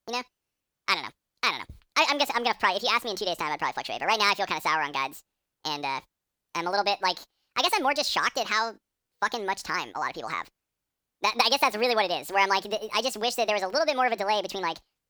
you know i don't know i don't know i'm guessing i'm gonna probably if you ask me in two days time i'd probably fluctuate but right now i feel kind of sour on guides and uh i'm a little bit like i guess i'm more just shocked at how fucking much time a lot of people have that, i guess that's really what it is where i'm like i just wish that there was a little bit more of a delay between like